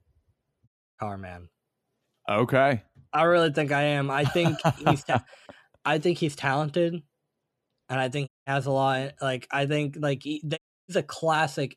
Carr, man. Okay, I really think I am. I think he's, ta- I think he's talented. And I think has a lot like I think like he, that he's a classic